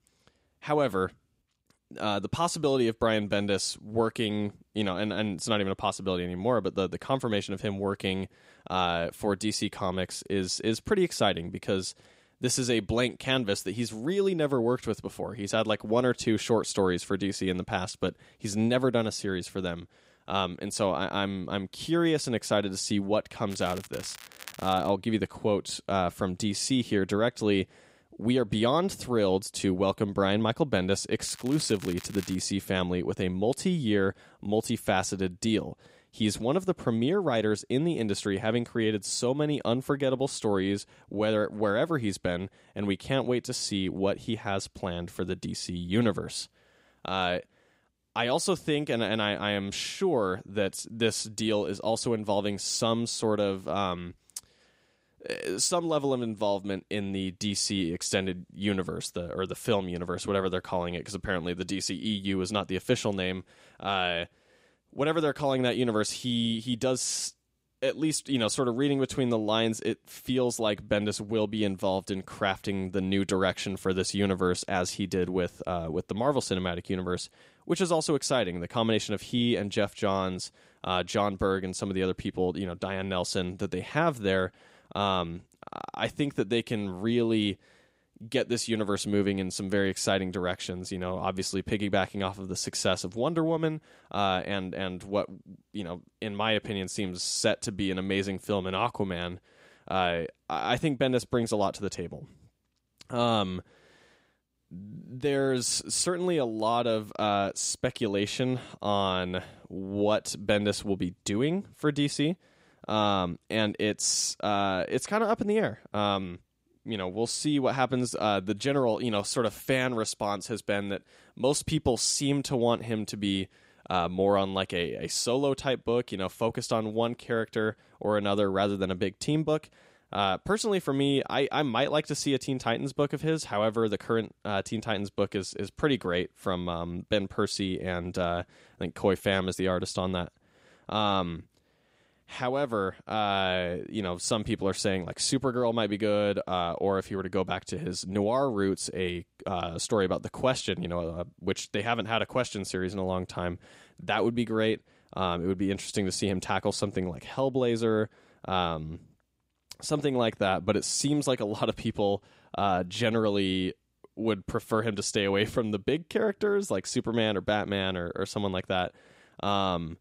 however. Uh, the possibility of Brian Bendis working, you know, and, and it's not even a possibility anymore, but the the confirmation of him working uh, for DC Comics is is pretty exciting because this is a blank canvas that he's really never worked with before. He's had like one or two short stories for DC in the past, but he's never done a series for them. Um, and so I, I'm I'm curious and excited to see what comes out of this. Uh, I'll give you the quote uh, from DC here directly. We are beyond thrilled to welcome Brian Michael Bendis exclusively to the DC family with a multi-year, multifaceted deal. He's one of the premier writers in the industry, having created so many unforgettable stories, whether wherever he's been. And we can't wait to see what he has planned for the DC universe. Uh, I also think, and, and I, I am sure that this deal is also involving some sort of. Um, some level of involvement in the DC Extended Universe, the or the film universe, whatever they're calling it, because apparently the DCEU is not the official name. Uh, whatever they're calling that universe, he he does at least you know sort of reading between the lines. It feels like Bendis will be involved in crafting the new direction for this universe, as he did with uh, with the Marvel Cinematic Universe, which is also exciting. The combination of he and Jeff Johns, uh, John Berg, and some of the other people, you know, Diane Nelson that they have there. Um, I think that they can really get this universe moving in some very exciting directions. You know, obviously piggybacking off of the success of Wonder Woman, uh, and and what you know, in my opinion, seems set to be an amazing film in Aquaman. I uh, I think Bendis brings a lot to the table. Um, there's certainly a lot of uh, speculation on what Bendis will be doing for DC um and it's uh it's kind of up in the air um you know we'll see what happens uh the general you know sort of fan response has been that most people seem to want him to be uh more on like a, a solo type book you know focused on one character or another rather than a big team book uh personally for me i i might like to see a teen titans book of his however the current uh teen titans book is, is pretty great from um ben percy and uh i think koi fam is the artist on that um however uh you know some people are saying like supergirl might be good uh, or if he were to go back to his noir roots a uh, story about the question you know uh, which they haven't had a question series in a long time that would be great um, it would be interesting to see him tackle something like hellblazer um, something like that but it seems like a lot of people uh generally would prefer him to stay away from the big characters like superman or batman or, or someone like that um